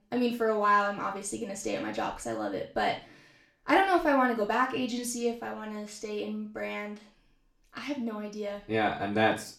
I mean, for a while I'm obviously going to stay at my job because I love it, but I don't know if I want to go back agency. If I want to stay in brand, I have no idea. Yeah, and that's